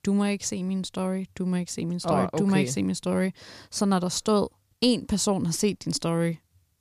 du må ikke se min story, du må ikke se min story, oh, okay. du må ikke se min story. Så når der stod, en person har set din story,